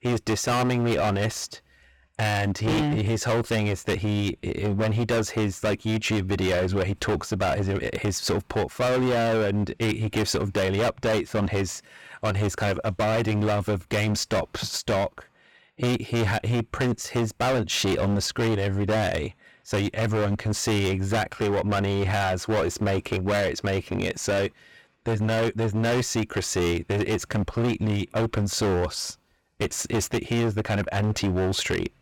he's disarmingly honest. And he, mm. his whole thing is that he, when he does his like YouTube videos where he talks about his his sort of portfolio and he gives sort of daily updates on his, on his kind of abiding love of GameStop stock. He he, ha- he prints his balance sheet on the screen every day, so everyone can see exactly what money he has, what it's making, where it's making it. So there's no there's no secrecy. It's completely open source. It's, it's that he is the kind of anti Wall Street.